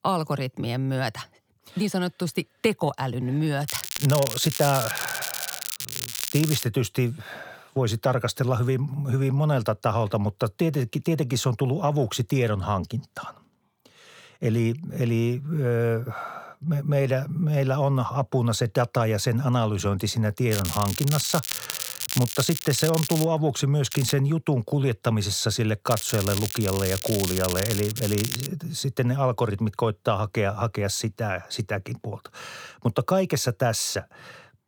algoritmien myötä? Niin sanotusti tekoälyn myötä? No sitä tiivistetysti voisi tarkastella hyvin, hyvin monelta taholta, mutta tietenkin, tietenkin se on tullut avuksi tiedon hankintaan. Eli, eli me, meillä, meillä on apuna se data ja sen analysointi siinä tiedon hankinnassa, mutta sitten se on tullut avuksi myöskin sen jutun kuljettamisessa sille katsojalle, lukijalle ja kuulijalle. Eli, eli sitten ne algoritmit koittaa hakea, hakea sitä, sitäkin puolta. Mutta kaikessa tässä